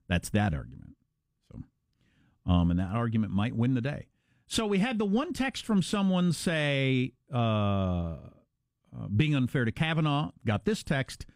That's that argument. So, um, and that argument might win the day. So we had the one text from someone say, uh, uh, being unfair to Kavanaugh, got this text.